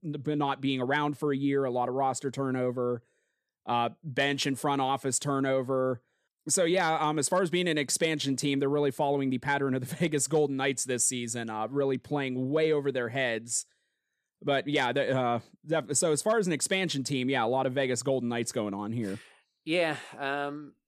not being around for a year, a lot of roster turnover. Uh, bench and front office turnover. So yeah, um, as far as being an expansion team, they're really following the pattern of the Vegas Golden Knights this season. Uh, really playing way over their heads. But yeah, they, uh, that, so as far as an expansion team, yeah, a lot of Vegas Golden Knights going on here. Yeah, um,